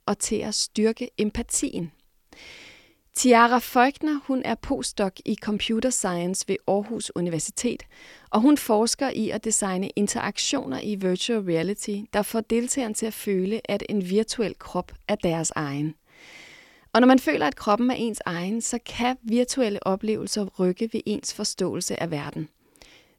og til at styrke empatien. Tiara Feuchner, hun er postdoc i computer science ved Aarhus Universitet, og hun forsker i at designe interaktioner i virtual reality, der får deltagerne til at føle, at en virtuel krop er deres egen. Og når man føler, at kroppen er ens egen, så kan virtuelle oplevelser rykke ved ens forståelse af verden.